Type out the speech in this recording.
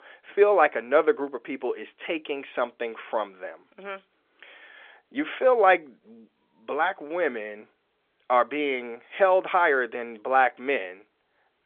feel like another group of people is taking something from them. Mm-hmm. You feel like black women are being held higher than black men